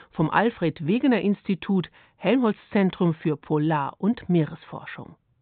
vom Alfred Wegener Institut Helmholtz Zentrum für Polar und Meeresforschung.